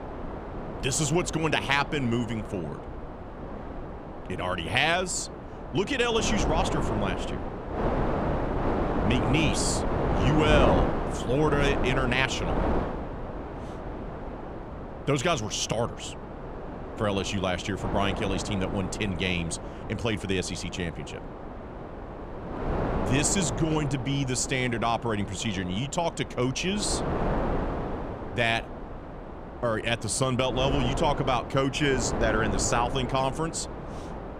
This is what's going to happen moving forward. It already has. Look at LSU's roster from last year McNeese, UL, Florida International. Those guys were starters. For LSU last year for Brian Kelly's team that won 10 games and played for the SEC Championship. This is going to be the standard operating procedure. And you talk to coaches that are at the Sunbelt level, you talk about coaches that are in the Southland conference.